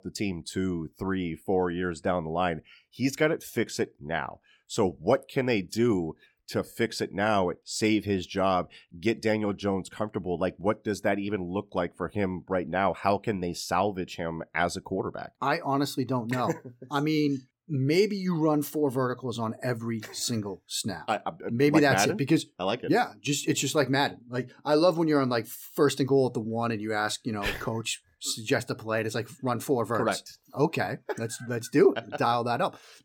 the team two, three, four years down the line. He's got to fix it now. So what can they do to fix it now? Save his job, get Daniel Jones comfortable. Like, what does that even look like for him right now? How can they salvage him as a quarterback? I honestly don't know. I mean, Maybe you run four verticals on every single snap. I, I, Maybe like that's Madden? it because I like it. Yeah, just it's just like Madden. Like I love when you're on like first and goal at the one, and you ask, you know, coach, suggest a play. And it's like run four verts. verticals. Correct. Okay, let's let's do it. Dial that up